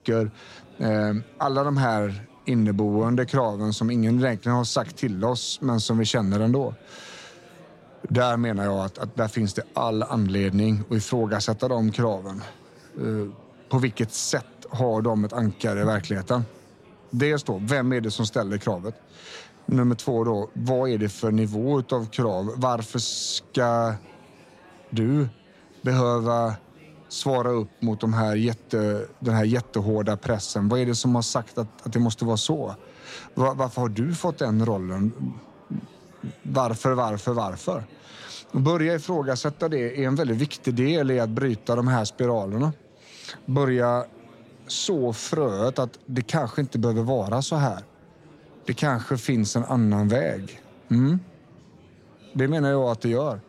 Alla de här inneboende kraven som ingen egentligen har sagt till oss, men som vi känner ändå. Där menar jag att, att där finns det all anledning att ifrågasätta de kraven. På vilket sätt har de ett ankare i verkligheten? Det står vem är det som ställer kravet nummer två? Då, vad är det för nivå av krav? Varför ska du behöva svara upp mot de här jätte? Den här jättehårda pressen? Vad är det som har sagt att, att det måste vara så? Var, varför har du fått den rollen? Varför? Varför? Varför? Och börja ifrågasätta. Det är en väldigt viktig del i att bryta de här spiralerna. Börja så fröet att det kanske inte behöver vara så här. Det kanske finns en annan väg. Mm. Det menar jag att det gör.